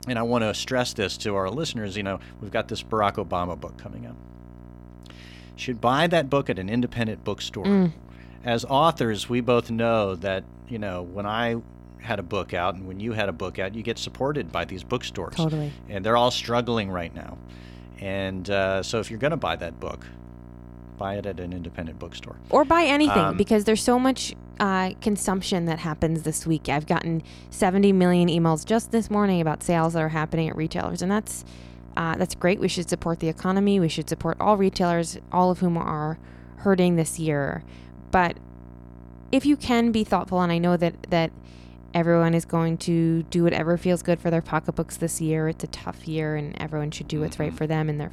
and I want to stress this to our listeners, you know, we've got this Barack Obama book coming up. You should buy that book at an independent bookstore. Mm. As authors, we both know that, you know, when I had a book out and when you had a book out, you get supported by these bookstores. Totally. And they're all struggling right now. And uh, so if you're going to buy that book, Buy it at an independent bookstore, or buy anything um, because there's so much uh, consumption that happens this week. I've gotten 70 million emails just this morning about sales that are happening at retailers, and that's uh, that's great. We should support the economy. We should support all retailers, all of whom are hurting this year. But if you can be thoughtful, and I know that that everyone is going to do whatever feels good for their pocketbooks this year. It's a tough year, and everyone should do what's mm-hmm. right for them and their